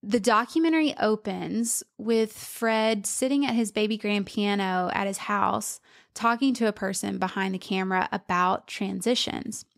the documentary opens with Fred sitting at his baby grand piano at his house talking to a person behind the camera about transitions